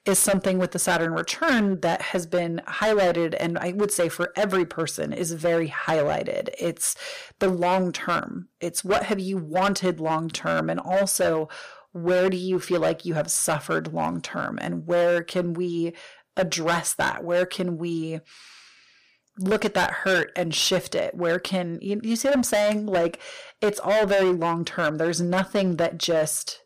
is something with the saturn return that has been highlighted and i would say for every person is very highlighted it's the long term it's what have you wanted long term and also where do you feel like you have suffered long term and where can we address that where can we Look at that hurt and shift it. Where can you, you see what I'm saying? Like it's all very long term. There's nothing that just